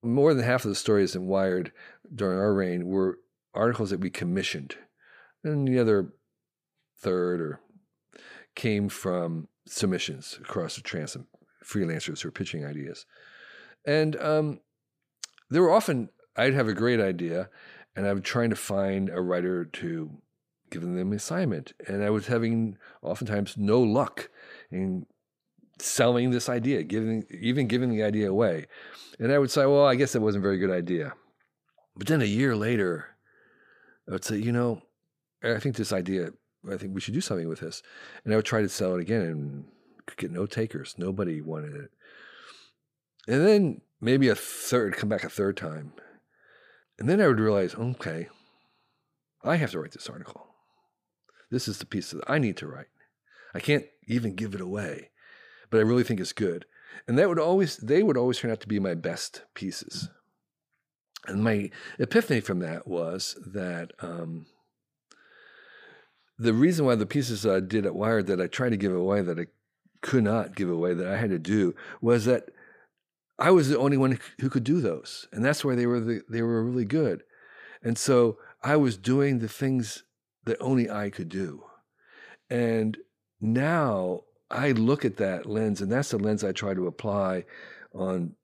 more than half of the stories in wired during our reign were articles that we commissioned and the other third or came from submissions across the transom freelancers who are pitching ideas and um, there were often i'd have a great idea and i'm trying to find a writer to Giving them an assignment. And I was having oftentimes no luck in selling this idea, giving even giving the idea away. And I would say, Well, I guess that wasn't a very good idea. But then a year later, I would say, you know, I think this idea I think we should do something with this. And I would try to sell it again and could get no takers. Nobody wanted it. And then maybe a third come back a third time. And then I would realize, okay, I have to write this article. This is the piece that I need to write. I can't even give it away, but I really think it's good. And that would always—they would always turn out to be my best pieces. And my epiphany from that was that um, the reason why the pieces that I did at Wired that I tried to give away that I could not give away that I had to do was that I was the only one who could do those, and that's why they were—they the, were really good. And so I was doing the things. That only I could do. And now I look at that lens, and that's the lens I try to apply on